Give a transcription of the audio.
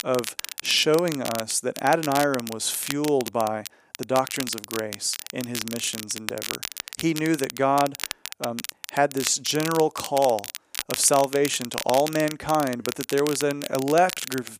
of showing us that Adoniram was fueled by. The doctrines of grace in his missions endeavor, he knew that God um, had this general call of salvation to all mankind, but that there was an elect group of